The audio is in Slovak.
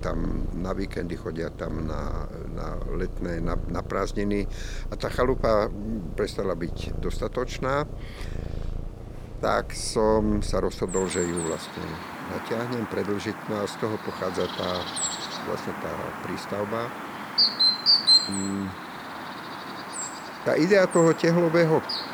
tam na víkendy, chodia tam na, na letné, na, na prázdniny. A tá chalupa prestala byť dostatočná tak som sa rozhodol, že ju vlastne natiahnem, predlžiť. No a z toho pochádza tá, vlastne tá prístavba. Tá idea toho tehlového